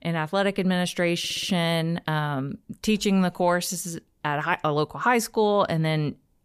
in athletic administration, um, teaching the courses at a, high, a local high school, and then.